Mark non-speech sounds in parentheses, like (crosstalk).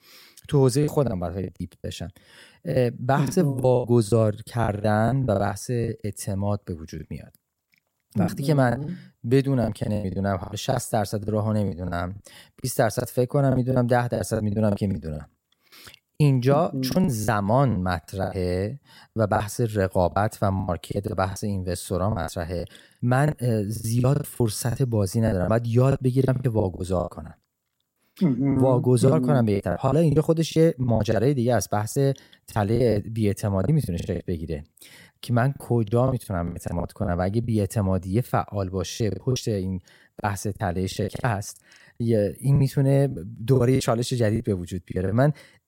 تو حوزه خودم برای دیپ بشم بحث واگذار کردن و بحث اعتماد به وجود میاد وقتی که من بدونم که نمیدونم حالا 60 درصد راهو نمیدونم 20 درصد فکر کنم میدونم 10 درصد میدونم که میدونم اینجا چون زمان مطرحه و بحث رقابت و مارکت و بحث اینوستورا مطرحه من زیاد فرصت بازی ندارم باید یاد بگیرم که واگذار کنم (applause) واگذار (applause) کنم به یک طرف حالا اینجا خودش یه ماجرای دیگه از بحث تله بیاعتمادی میتونه شکل بگیره که من کجا میتونم اعتماد کنم و اگه بیاعتمادی فعال باشه پشت این بحث تله شکست این میتونه دوباره یه چالش جدید به وجود بیاره و من